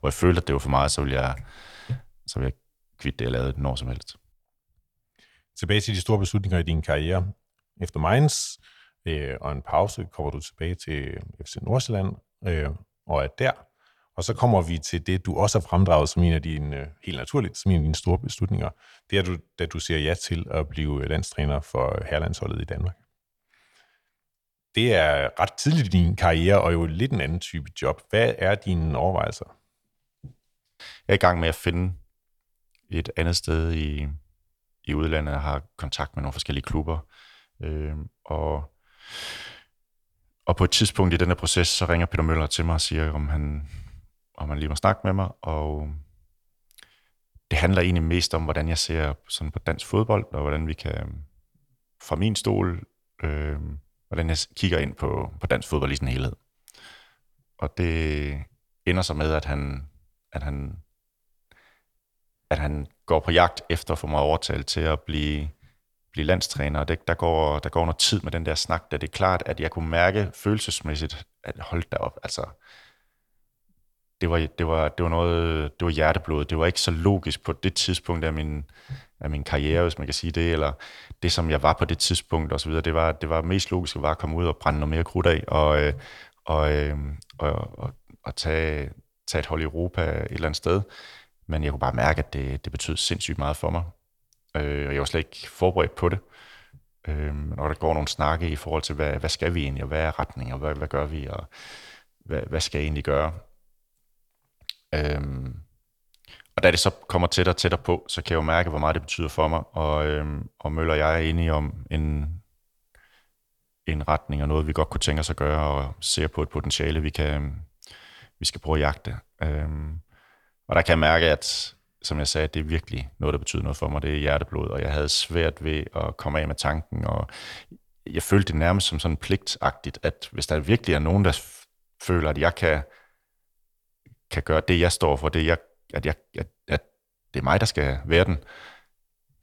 jeg følte, at det var for meget, så ville jeg, så vil jeg kvitte det, jeg lavede når som helst. Tilbage til de store beslutninger i din karriere. Efter Mainz øh, og en pause kommer du tilbage til FC Nordsjælland øh, og er der. Og så kommer vi til det, du også har fremdraget som en af dine, helt naturligt, som en af dine store beslutninger. Det er, du, da du siger ja til at blive landstræner for herlandsholdet i Danmark. Det er ret tidligt i din karriere og jo lidt en anden type job. Hvad er dine overvejelser? Jeg er i gang med at finde et andet sted i, i udlandet, og har kontakt med nogle forskellige klubber. Øhm, og, og på et tidspunkt i den her proces, så ringer Peter Møller til mig og siger, om han, om han lige må snakke med mig. Og det handler egentlig mest om, hvordan jeg ser sådan på dansk fodbold, og hvordan vi kan, fra min stol, øh, hvordan jeg kigger ind på, på dansk fodbold ligesom i sin helhed. Og det ender så med, at han... At han at han går på jagt efter at få mig overtalt til at blive, blive landstræner. Det, der, går, der går noget tid med den der snak, da det er klart, at jeg kunne mærke følelsesmæssigt, at holdt der. altså... Det var, det, var, det, var noget, det var det var ikke så logisk på det tidspunkt af min, af min karriere, hvis man kan sige det, eller det, som jeg var på det tidspunkt osv. Det var, det var mest logisk at, var at komme ud og brænde noget mere krudt af, og, og, og, og, og, og, og, tage, tage et hold i Europa et eller andet sted men jeg kunne bare mærke, at det, det betød sindssygt meget for mig. Øh, og jeg var slet ikke forberedt på det, når øh, der går nogle snakke i forhold til, hvad, hvad skal vi egentlig, og hvad er retning, og hvad, hvad gør vi, og hvad, hvad skal jeg egentlig gøre? Øh, og da det så kommer tættere og tættere på, så kan jeg jo mærke, hvor meget det betyder for mig, og, øh, og møler og jeg i om en, en retning og noget, vi godt kunne tænke os at gøre, og se på et potentiale, vi, kan, vi skal prøve at jagte. Øh, og der kan jeg mærke, at som jeg sagde, det er virkelig noget, der betyder noget for mig. Det er hjerteblod, og jeg havde svært ved at komme af med tanken. Og jeg følte det nærmest som sådan pligtagtigt, at hvis der virkelig er nogen, der f- føler, at jeg kan, kan, gøre det, jeg står for, det jeg, at, jeg, at, at, at, det er mig, der skal være den,